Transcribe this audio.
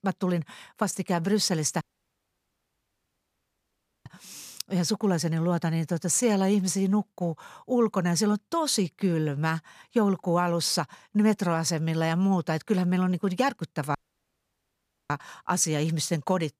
mä tulin vastikään Brysselistä ihan sukulaiseni luota, niin tuota, siellä ihmisiä nukkuu ulkona ja siellä on tosi kylmä joulukuun alussa metroasemilla ja muuta. Että kyllähän meillä on niin järkyttävää asia ihmisten